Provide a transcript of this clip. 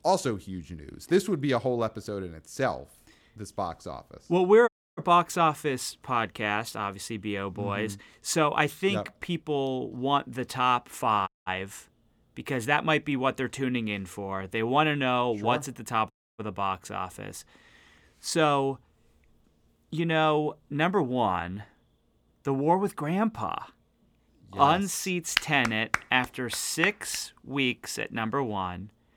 also huge news. This would be a whole episode in itself. This box office. Well, we're a box office podcast, obviously, B.O. Boys. Mm-hmm. So I think yep. people want the top five because that might be what they're tuning in for. They want to know sure. what's at the top of the box office. So, you know, number one, the war with grandpa yes. unseats tenant after six weeks at number one.